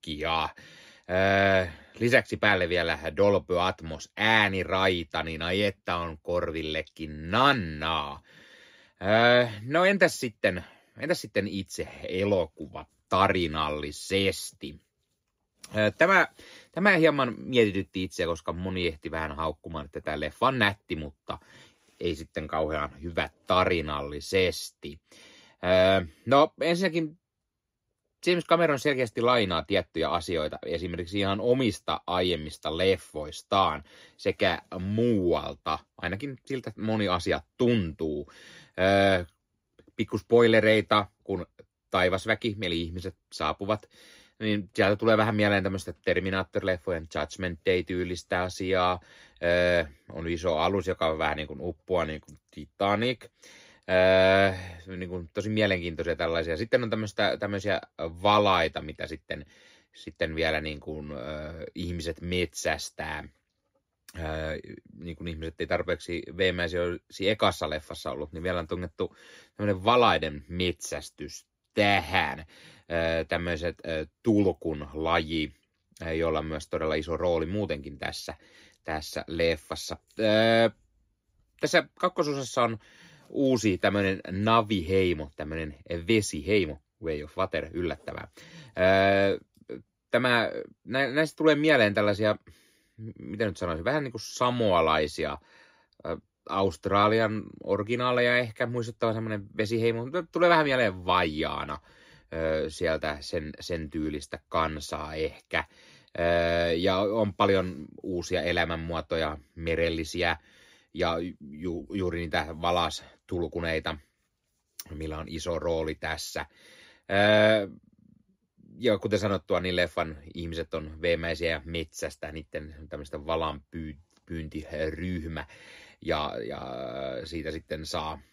ja lisäksi päälle vielä Dolby Atmos ääniraita, niin ai että on korvillekin nannaa. no entäs sitten, Entä sitten itse elokuva tarinallisesti? Tämä, tämä, hieman mietitytti itseä, koska moni ehti vähän haukkumaan, että tämä leffa on nätti, mutta ei sitten kauhean hyvä tarinallisesti. No ensinnäkin James Cameron selkeästi lainaa tiettyjä asioita, esimerkiksi ihan omista aiemmista leffoistaan sekä muualta. Ainakin siltä moni asia tuntuu. Pikkuspoilereita, kun taivasväki, eli ihmiset saapuvat, niin sieltä tulee vähän mieleen tämmöistä Terminator-leffojen Judgment Day-tyylistä asiaa. Öö, on iso alus, joka on vähän niin kuin uppua, niin kuin Titanic. Öö, niin kuin tosi mielenkiintoisia tällaisia. Sitten on tämmöisiä valaita, mitä sitten, sitten vielä niin kuin, öö, ihmiset metsästää. Äh, niin kuin ihmiset ei tarpeeksi veimäisiä olisi ekassa leffassa ollut, niin vielä on tunnettu tämmöinen valaiden metsästys tähän, äh, tämmöiset äh, tulkun laji, äh, joilla on myös todella iso rooli muutenkin tässä tässä leffassa. Äh, tässä kakkososassa on uusi tämmöinen naviheimo, tämmöinen vesiheimo, way of water, yllättävää. Äh, tämä, nä, näistä tulee mieleen tällaisia mitä nyt sanoisin, vähän niin kuin samoalaisia. Australian originaaleja ehkä muistuttava semmoinen vesiheimo, mutta tulee vähän mieleen vajaana sieltä sen, sen, tyylistä kansaa ehkä. Ja on paljon uusia elämänmuotoja, merellisiä ja ju, juuri niitä valastulkuneita, millä on iso rooli tässä joo, kuten sanottua, niin leffan ihmiset on veemäisiä metsästä, niiden tämmöistä valan pyyntiryhmä, ja, ja siitä sitten saa,